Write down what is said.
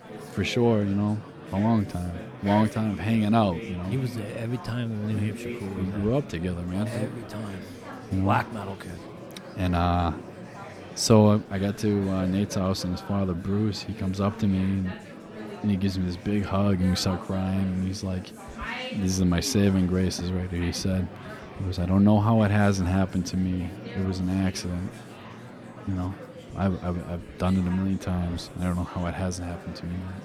for sure, you know. For a long time, long time of hanging out, you know. He was there every time the New Hampshire cool was. We, we grew up together, man. Every don't, time, you know, black metal kid. And uh, so I, I got to uh Nate's house and his father Bruce. He comes up to me and, and he gives me this big hug and we start crying. And he's like, "This is my saving grace, right here." He said, "He goes, I don't know how it hasn't happened to me. It was an accident, you know. I've I've, I've done it a million times. I don't know how it hasn't happened to me yet."